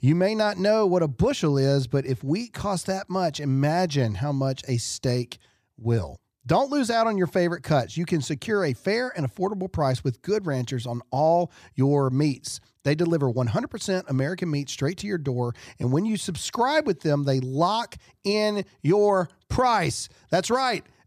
You may not know what a bushel is, but if wheat costs that much, imagine how much a steak will. Don't lose out on your favorite cuts. You can secure a fair and affordable price with good ranchers on all your meats. They deliver 100% American meat straight to your door. And when you subscribe with them, they lock in your price. That's right.